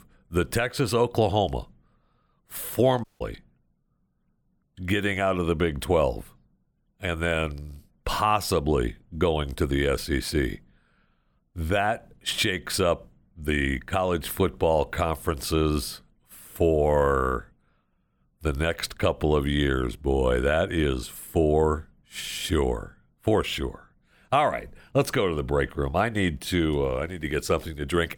the Texas Oklahoma formally getting out of the Big 12 and then possibly going to the SEC, that shakes up the college football conferences for the next couple of years, boy. That is for sure. For sure. All right, let's go to the break room I need to, uh, I need to get something to drink